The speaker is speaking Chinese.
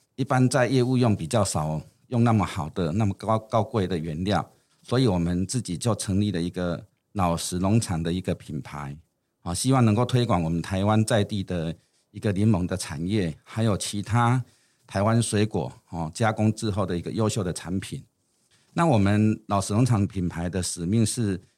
一般在业务用比较少，用那么好的那么高高贵的原料，所以我们自己就成立了一个老石农场的一个品牌，啊、哦，希望能够推广我们台湾在地的一个柠檬的产业，还有其他台湾水果哦加工之后的一个优秀的产品。那我们老石农场品牌的使命是。